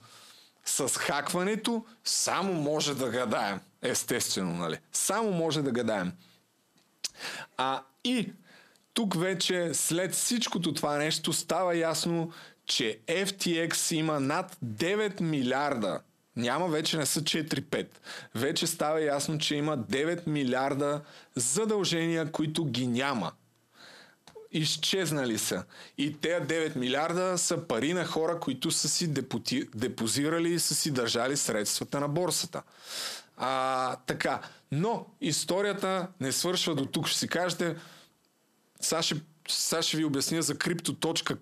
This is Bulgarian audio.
с хакването, само може да гадаем. Естествено, нали? Само може да гадаем. А и тук вече след всичкото това нещо става ясно, че FTX има над 9 милиарда. Няма, вече не са 4-5. Вече става ясно, че има 9 милиарда задължения, които ги няма. Изчезнали са. И те 9 милиарда са пари на хора, които са си депози- депозирали и са си държали средствата на борсата. А, така. Но историята не свършва до тук. Ще си кажете, Саше, Саше ви обясня за